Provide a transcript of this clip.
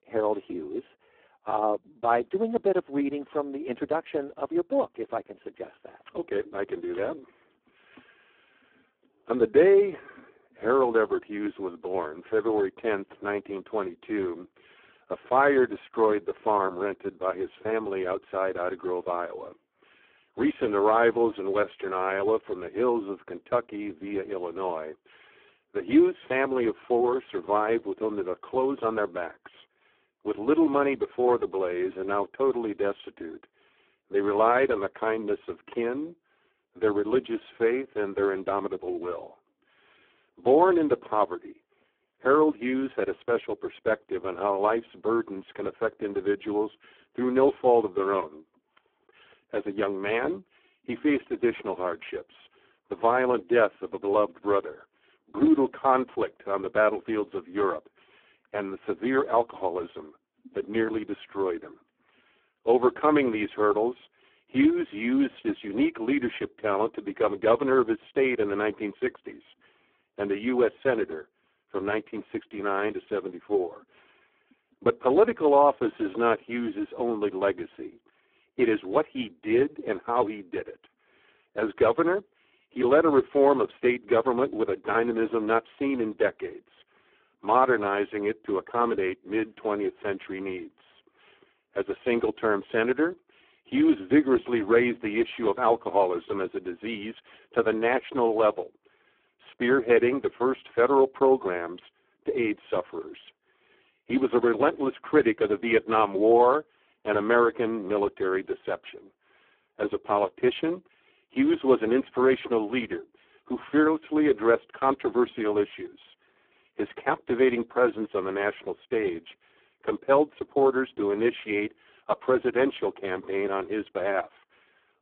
Harold Hughes. Uh, by doing a bit of reading from the introduction of your book if i can suggest that okay i can do that. on the day harold everett hughes was born february tenth nineteen twenty two a fire destroyed the farm rented by his family outside ida grove iowa recent arrivals in western iowa from the hills of kentucky via illinois the hughes family of four survived with only the clothes on their backs. With little money before the blaze and now totally destitute, they relied on the kindness of kin, their religious faith, and their indomitable will. Born into poverty, Harold Hughes had a special perspective on how life's burdens can affect individuals through no fault of their own. As a young man, he faced additional hardships the violent death of a beloved brother, brutal conflict on the battlefields of Europe and the severe alcoholism that nearly destroyed him. Overcoming these hurdles, Hughes used his unique leadership talent to become governor of his state in the 1960s and a U.S. Senator from 1969 to 74. But political office is not Hughes' only legacy. It is what he did and how he did it. As governor, he led a reform of state government with a dynamism not seen in decades modernizing it to accommodate mid-20th century needs. As a single-term senator, Hughes vigorously raised the issue of alcoholism as a disease to the national level, spearheading the first federal programs to aid sufferers. He was a relentless critic of the Vietnam War and American military deception. As a politician, Hughes was an inspirational leader who fearlessly addressed controversial issues. His captivating presence on the national stage compelled supporters to initiate a presidential campaign on his behalf,